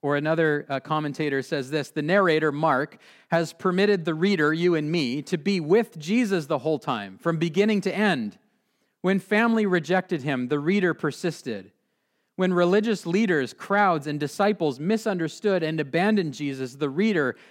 Or another uh, commentator says this The narrator, Mark, has permitted the reader, you and me, to be with Jesus the whole time, from beginning to end. When family rejected him, the reader persisted. When religious leaders, crowds, and disciples misunderstood and abandoned Jesus, the reader,